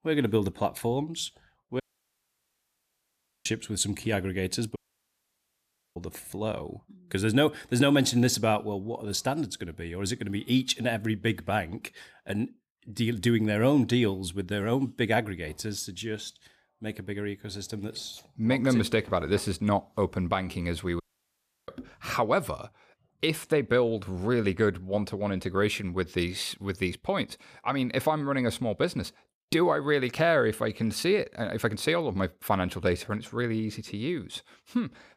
we're going to build the platforms? We're partnerships with some key aggregators, but control the flow because there's no there's no mention this about well what are the standards going to be or is it going to be each and every big bank and Deal, doing their own deals with their own big aggregators to just make a bigger ecosystem. That's make no mistake about it. This is not open banking as we would Europe. However, if they build really good one-to-one integration with these with these points, I mean, if I'm running a small business, do I really care if I can see it? If I can see all of my financial data and it's really easy to use? Hmm,